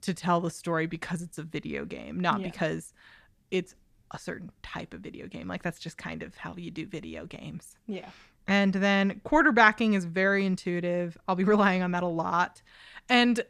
To tell the story because it's a video game, not yeah. because it's a certain type of video game. Like that's just kind of how you do video games. Yeah. And then quarterbacking is very intuitive. I'll be relying on that a lot. And